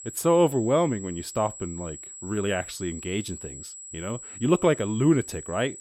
it's so overwhelming when you stop and like really actually engage in things. You know, you look like a lunatic, right?